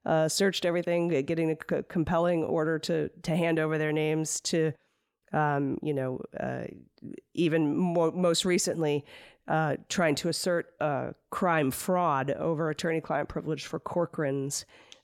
searched everything, getting a c- compelling order to, to hand over their names to, um, you know, uh, even mo- most recently uh, trying to assert uh, crime fraud over attorney client privilege for Corcoran's.